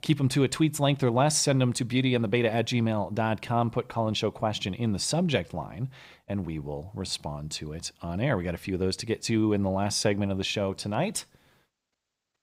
keep them to a tweets length or less send them to beautyandthebeta at gmail.com put call and show question in the subject line and we will respond to it on air we got a few of those to get to in the last segment of the show tonight